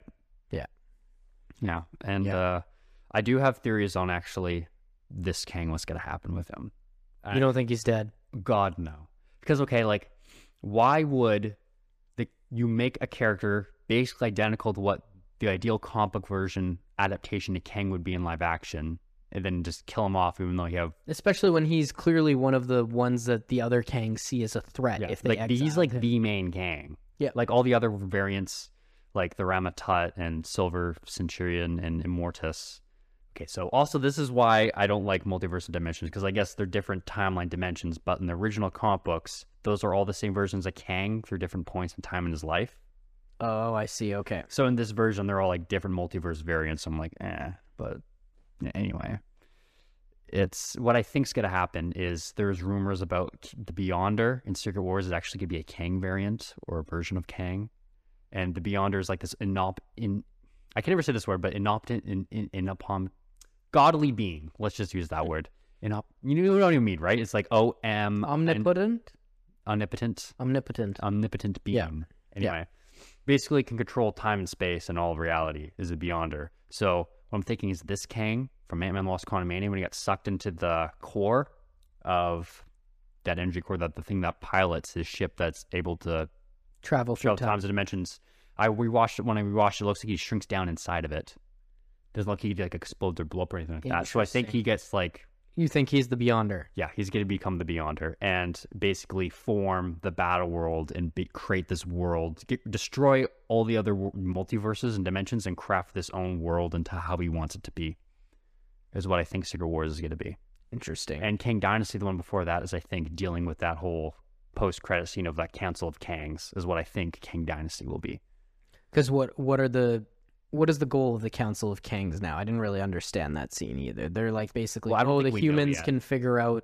yeah, yeah. And yeah. Uh, I do have theories on actually. This Kang was going to happen with him. And you don't think he's dead? God no. Because okay, like, why would the, you make a character basically identical to what the ideal comic book version adaptation to Kang would be in live action, and then just kill him off? Even though you have, especially when he's clearly one of the ones that the other Kang see as a threat. Yeah. If they, like, he's like him. the main Kang. Yeah, like all the other variants, like the Ramatut and Silver Centurion and Immortus. Okay, so also this is why I don't like multiverse dimensions because I guess they're different timeline dimensions. But in the original comic books, those are all the same versions of Kang through different points in time in his life. Oh, I see. Okay, so in this version, they're all like different multiverse variants. So I'm like, eh. But anyway, it's what I think is going to happen is there's rumors about the Beyonder in Secret Wars it actually could be a Kang variant or a version of Kang, and the Beyonder is like this inop in. I can never say this word, but inopt... in in, in, in upon Godly being, let's just use that in, word. In op- you know what i mean, right? It's like om omnipotent, in- omnipotent, omnipotent, omnipotent being. Yeah. anyway yeah. Basically, can control time and space and all of reality. Is a beyonder. So what I'm thinking is this Kang from man Man Lost man when he got sucked into the core of that energy core, that the thing that pilots his ship that's able to travel through travel time. times and dimensions. I rewatched it when I rewatched. It, it looks like he shrinks down inside of it. Doesn't like he like explode or blow up or anything like that. So I think he gets like. You think he's the Beyonder? Yeah, he's going to become the Beyonder and basically form the battle world and be, create this world, get, destroy all the other multiverses and dimensions, and craft this own world into how he wants it to be. Is what I think Secret Wars is going to be. Interesting. And King Dynasty, the one before that, is I think dealing with that whole post credit scene of that cancel of Kangs is what I think King Dynasty will be. Because what what are the what is the goal of the council of kangs now? i didn't really understand that scene either. they're like, basically, well, I don't oh, the humans know can figure out.